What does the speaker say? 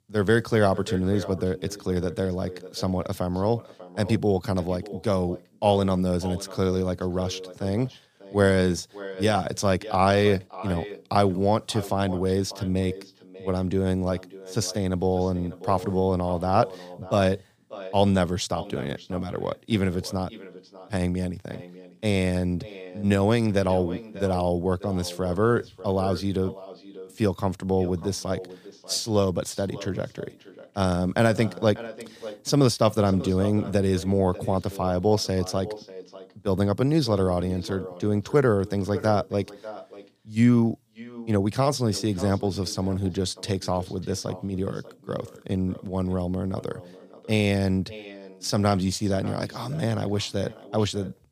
they're very clear opportunities but they're, it's clear that they're like somewhat ephemeral and people will kind of like go all in on those and it's clearly like a rushed thing whereas yeah, it's like I you know I want to find ways to make what I'm doing like sustainable and profitable and all that but I'll never stop doing it no matter what even if it's not paying me anything. And knowing that I'll that I'll work on this forever allows you to feel comfortable with this like slow but steady trajectory. Um, and I think like some of the stuff that I'm doing that is more quantifiable, say it's like building up a newsletter audience or doing Twitter or things like that like you you know we constantly see examples of someone who just takes off with this like meteoric growth in one realm or another and sometimes you see that and you're like, oh man I wish that I wish that